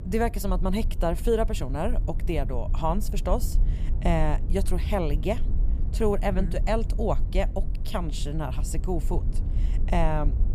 det verkar som att man häktar fyra personer och det är då Hans förstås. Eh, jag tror Helge, tror eventuellt Åke och kanske när här Hasse Kofot.